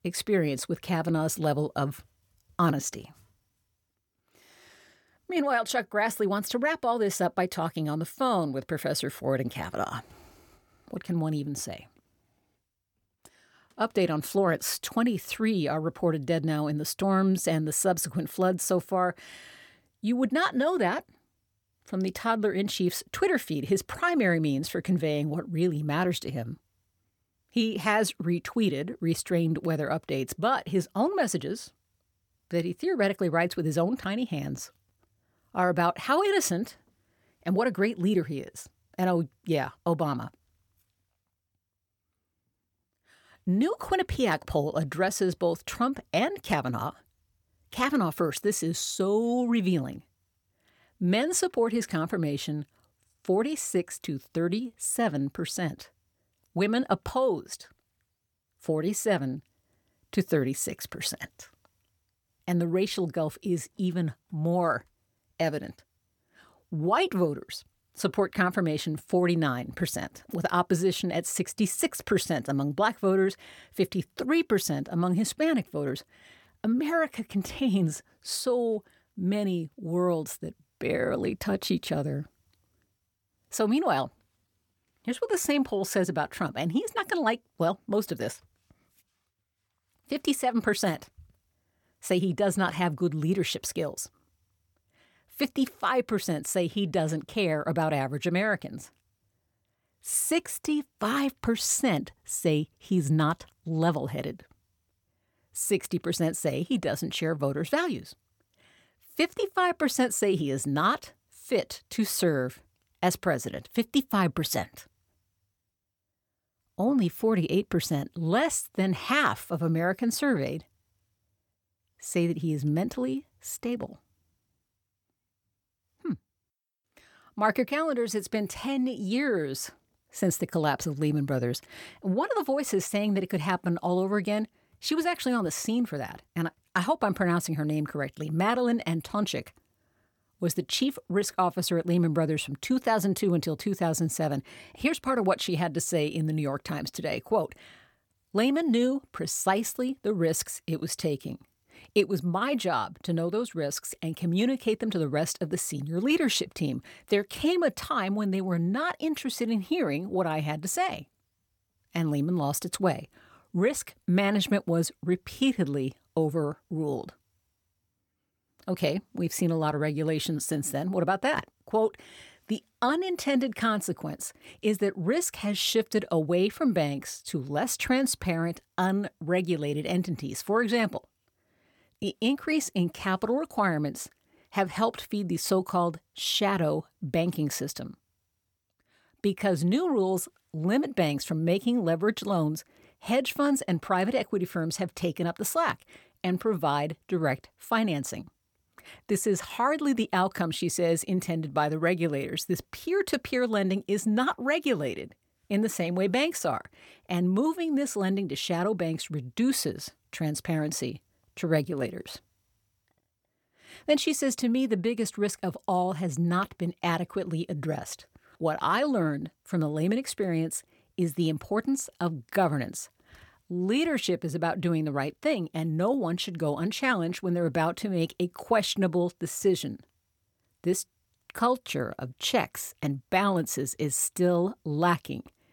experience with Kavanaugh's level of honesty. Meanwhile, Chuck Grassley wants to wrap all this up by talking on the phone with Professor Ford and Kavanaugh. What can one even say? Update on Florence 23 are reported dead now in the storms and the subsequent floods so far. You would not know that from the toddler in chief's Twitter feed, his primary means for conveying what really matters to him. He has retweeted restrained weather updates, but his own messages that he theoretically writes with his own tiny hands are about how innocent and what a great leader he is. And oh, yeah, Obama. New Quinnipiac poll addresses both Trump and Kavanaugh. Kavanaugh first, this is so revealing. Men support his confirmation 46 to 37%. Women opposed 47 to 36%. And the racial gulf is even more evident. White voters support confirmation 49%, with opposition at 66% among black voters, 53% among Hispanic voters. America contains so many worlds that barely touch each other. So, meanwhile, here's what the same poll says about Trump, and he's not going to like, well, most of this. 57% say he does not have good leadership skills. 55% say he doesn't care about average Americans. 65% say he's not level headed. 60% say he doesn't share voters' values. 55% say he is not fit to serve as president. 55%. Only 48%, less than half of Americans surveyed, say that he is mentally stable. Hmm. Mark your calendars. It's been 10 years since the collapse of Lehman Brothers. One of the voices saying that it could happen all over again. She was actually on the scene for that, and I hope I'm pronouncing her name correctly. Madeline Antonchik was the chief risk officer at Lehman Brothers from 2002 until 2007. Here's part of what she had to say in the New York Times today. Quote, "...Lehman knew precisely the risks it was taking. It was my job to know those risks and communicate them to the rest of the senior leadership team. There came a time when they were not interested in hearing what I had to say." And Lehman lost its way risk management was repeatedly overruled okay we've seen a lot of regulations since then what about that quote the unintended consequence is that risk has shifted away from banks to less transparent unregulated entities for example the increase in capital requirements have helped feed the so-called shadow banking system because new rules limit banks from making leveraged loans Hedge funds and private equity firms have taken up the slack and provide direct financing. This is hardly the outcome, she says, intended by the regulators. This peer to peer lending is not regulated in the same way banks are. And moving this lending to shadow banks reduces transparency to regulators. Then she says, To me, the biggest risk of all has not been adequately addressed. What I learned from the layman experience is the importance of governance. Leadership is about doing the right thing, and no one should go unchallenged when they're about to make a questionable decision. This culture of checks and balances is still lacking